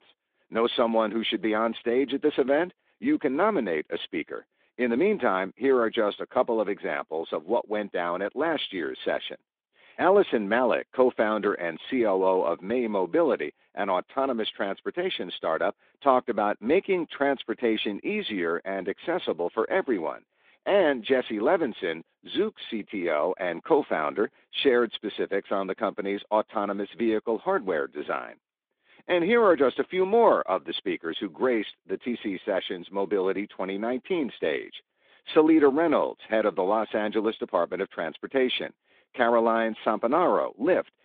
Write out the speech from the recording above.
know someone who should be on stage at this event you can nominate a speaker in the meantime here are just a couple of examples of what went down at last year's session Allison Malik, co founder and COO of May Mobility, an autonomous transportation startup, talked about making transportation easier and accessible for everyone. And Jesse Levinson, Zook's CTO and co founder, shared specifics on the company's autonomous vehicle hardware design. And here are just a few more of the speakers who graced the TC Sessions Mobility 2019 stage. Salida Reynolds, head of the Los Angeles Department of Transportation. Caroline Sampanaro, Lyft,